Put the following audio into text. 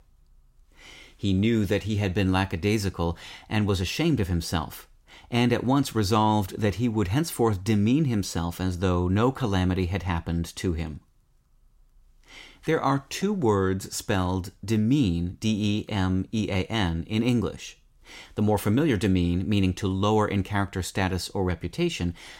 He knew that he had been lackadaisical and was ashamed of himself, and at once resolved that he would henceforth demean himself as though no calamity had happened to him. There are two words spelled demean, D E M E A N, in English. The more familiar demean, meaning to lower in character, status, or reputation,